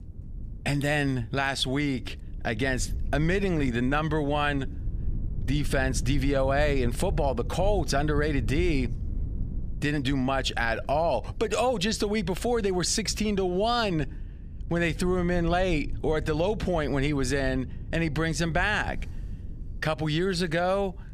And then last week against, admittingly, the number one defense, DVOA in football, the Colts, underrated D, didn't do much at all. But oh, just a week before, they were 16 to 1 when they threw him in late or at the low point when he was in, and he brings him back. A couple years ago